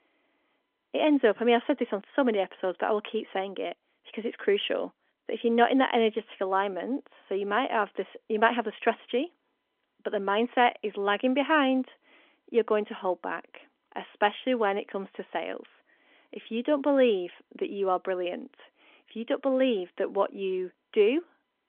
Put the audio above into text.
it ends up I mean I've said this on so many episodes but I will keep saying it because it's crucial that if you're not in that energetic alignment, so you might have this you might have the strategy, but the mindset is lagging behind, you're going to hold back. Especially when it comes to sales. If you don't believe that you are brilliant, if you don't believe that what you do,